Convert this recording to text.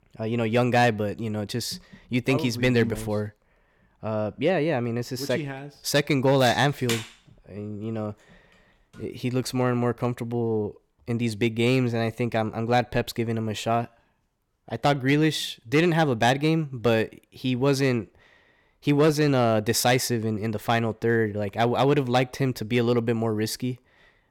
uh you know young guy but you know just you think Probably he's been he there knows. before uh yeah yeah I mean it's is sec- second goal at Anfield and you know it, he looks more and more comfortable in these big games and I think I'm I'm glad Pep's giving him a shot I thought Grealish didn't have a bad game but he wasn't he wasn't uh, decisive in, in the final third. Like I, w- I would have liked him to be a little bit more risky.